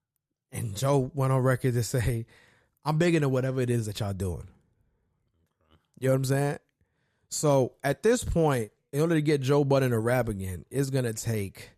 and Joe went on record to say, I'm big into whatever it is that y'all doing. You know what I'm saying? So at this point, in order to get Joe Budden to rap again, it's gonna take